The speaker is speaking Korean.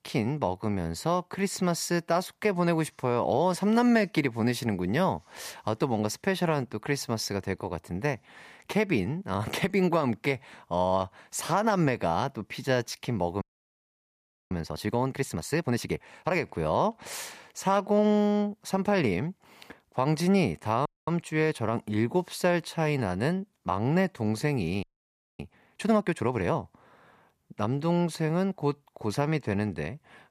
먹으면서 크리스마스 따뜻게 보내고 싶어요. 어, 삼남매끼리 보내시는군요. 아또 뭔가 스페셜한 또 크리스마스가 될것 같은데. 케빈, 아 케빈과 함께 어, 사남매가 또 피자 치킨 먹으면서 즐거운 크리스마스 보내시길 바라겠고요. 4038님. 광진이 다음 주에 저랑 7살 차이 나는 막내 동생이 초등학교 졸업을 해요. 남동생은 곧 고3이 되는데,